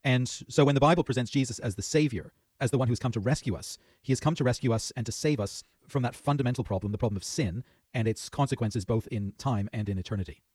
And so when the Bible presents Jesus as the Savior, as the one who has come to rescue us, he has come to rescue us and to save us from that fundamental problem, the problem of sin and its consequences, both in time and in eternity.